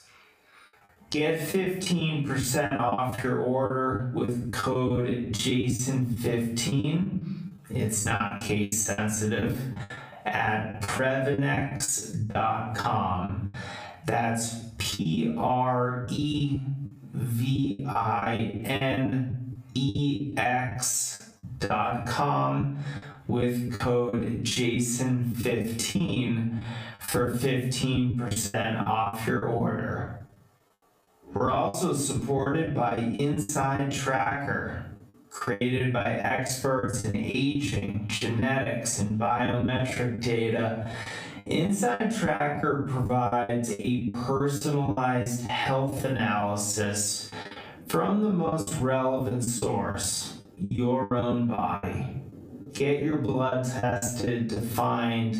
Get 15% off your order with code JASON15. It's not case sensitive at Previnex.com. That's p r e v i n e x.com with code JASON15 for 15% off your order. We're also supported by Inside Tracker created by experts in aging, genetics and biometric data, Inside Tracker provides a personalized health analysis from the most relevant source, your own body. Get your blood tested to find